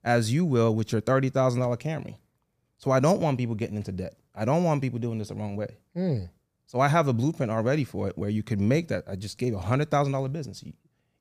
as you will with your $30,000 Camry. So I don't want people getting into debt. I don't want people doing this the wrong way. Mm. So I have a blueprint already for it where you could make that. I just gave a $100,000 business. You,